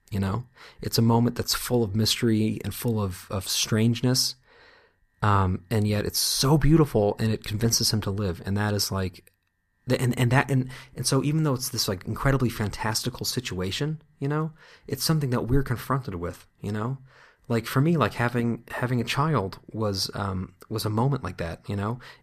You know it's a moment that's full of mystery and full of of strangeness um and yet it's so beautiful and it convinces him to live and that is like the and and that and and so even though it's this like incredibly fantastical situation you know it's something that we're confronted with you know like for me like having having a child was um was a moment like that you know